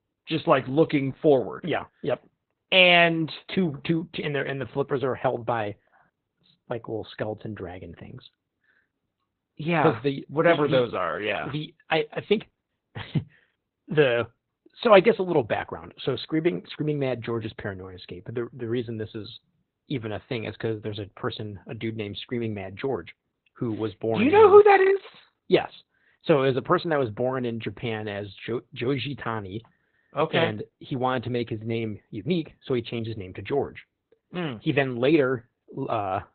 just like looking forward yeah yep and to to in their and the flippers are held by like little skeleton dragon things yeah because the whatever the, those the, are yeah the i i think The so I guess a little background so screaming screaming mad George's paranoia escape the the reason this is even a thing is because there's a person a dude named screaming mad George who was born do you know in, who that is yes so it was a person that was born in Japan as jo, Joji Tani okay and he wanted to make his name unique so he changed his name to George mm. he then later uh